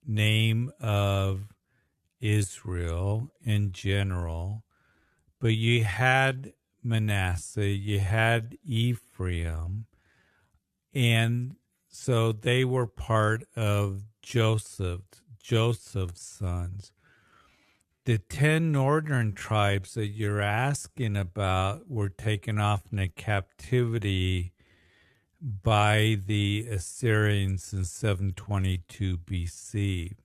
name of Israel in general, but you had Manasseh, you had Ephraim, and so they were part of Joseph, Joseph's sons. The 10 northern tribes that you're asking about were taken off into captivity by the Assyrians in 722 BC.